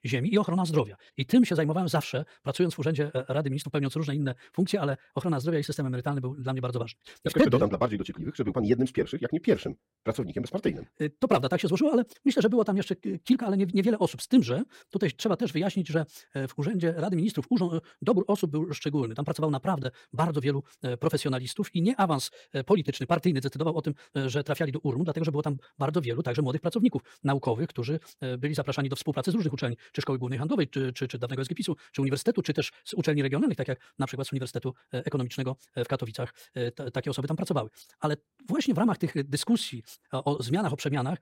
ziemi i ochrona zdrowia. I tym się zajmowałem zawsze, pracując w Urzędzie Rady Ministrów, pełniąc różne inne funkcje, ale ochrona zdrowia i system emerytalny był dla mnie bardzo ważny. I ja wtedy... tylko jeszcze dodam dla bardziej dociekliwych, że był Pan jednym z pierwszych, jak nie pierwszym pracownikiem bezpartyjnym. To prawda, tak się złożyło, ale myślę, że było tam jeszcze kilka, ale niewiele osób. Z tym, że tutaj trzeba też wyjaśnić, że w Urzędzie Rady Ministrów dobór osób był szczególny. Tam pracowało naprawdę bardzo wielu profesjonalistów i nie awans. Polityczny, partyjny zdecydował o tym, że trafiali do URMu, dlatego że było tam bardzo wielu także młodych pracowników naukowych, którzy byli zapraszani do współpracy z różnych uczelni czy Szkoły Głównej Handlowej, czy, czy, czy dawnego sgp czy uniwersytetu, czy też z uczelni regionalnych, tak jak na przykład z Uniwersytetu Ekonomicznego w Katowicach. Ta, takie osoby tam pracowały. Ale Właśnie w ramach tych dyskusji o, o zmianach, o przemianach,